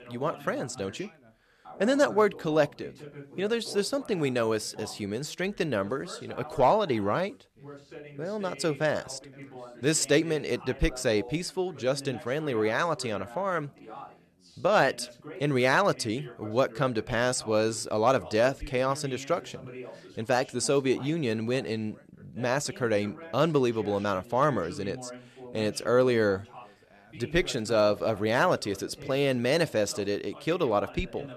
you want friends, don't you? And then that word collective. You know, there's there's something we know as, as humans, strength in numbers, you know, equality, right? Well, not so fast. This statement, it depicts a peaceful, just and friendly reality on a farm. But in reality, what come to pass was a lot of death, chaos, and destruction. In fact, the Soviet Union went in massacred an unbelievable amount of farmers in its, in its earlier depictions of, of reality as it's, its plan manifested it, it killed a lot of people